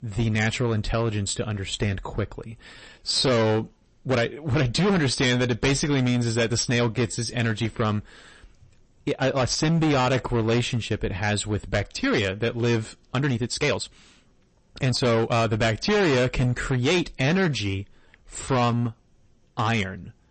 the natural intelligence to understand quickly. So what I what I do understand that it basically means is that the snail gets its energy from a, a symbiotic relationship it has with bacteria that live underneath its scales, and so uh, the bacteria can create energy from iron.